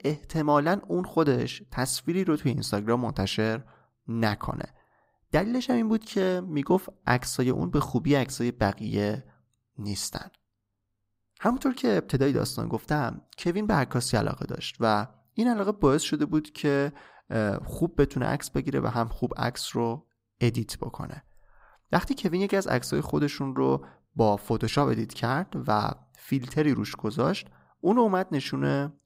احتمالا اون خودش تصویری رو توی اینستاگرام منتشر نکنه دلیلش هم این بود که میگفت عکسای اون به خوبی عکسای بقیه نیستن همونطور که ابتدای داستان گفتم کوین به عکاسی علاقه داشت و این علاقه باعث شده بود که خوب بتونه عکس بگیره و هم خوب عکس رو ادیت بکنه وقتی کوین یکی از عکس‌های خودشون رو با فتوشاپ ادیت کرد و فیلتری روش گذاشت اون اومد نشونه